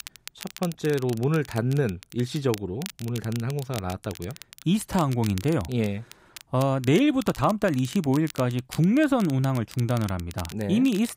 첫 번째로 문을 닫는, 일시적으로 문을 닫는 항공사가 나왔다고요? 이스타 항공인데요. 예. 어, 내일부터 다음 달 25일까지 국내선 운항을 중단을 합니다. 네. 이미